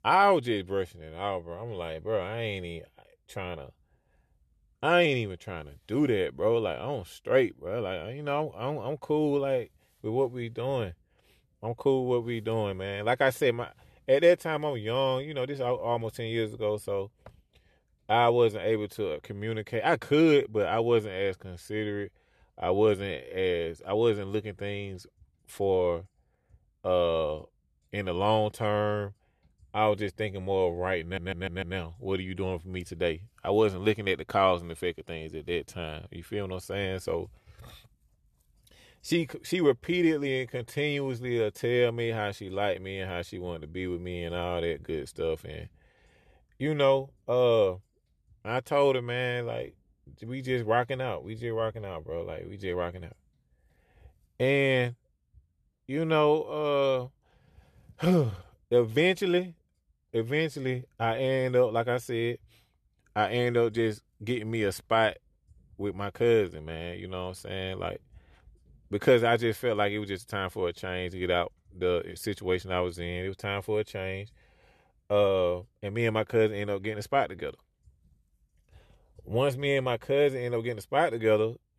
I was just brushing it off, bro. I'm like, bro, I ain't even trying to. I ain't even trying to do that, bro. Like I am straight, bro. Like you know, I'm, I'm cool, like. But what we doing, I'm cool. With what we doing, man? Like I said, my at that time I am young. You know, this was almost ten years ago, so I wasn't able to communicate. I could, but I wasn't as considerate. I wasn't as I wasn't looking things for uh in the long term. I was just thinking more of right now. What are you doing for me today? I wasn't looking at the cause and effect of things at that time. You feel what I'm saying? So. She she repeatedly and continuously will tell me how she liked me and how she wanted to be with me and all that good stuff. And, you know, uh I told her, man, like, we just rocking out. We just rocking out, bro. Like, we just rocking out. And, you know, uh eventually, eventually, I end up, like I said, I end up just getting me a spot with my cousin, man. You know what I'm saying? Like, because I just felt like it was just time for a change to get out the situation I was in. It was time for a change. Uh, and me and my cousin ended up getting a spot together. Once me and my cousin ended up getting a spot together,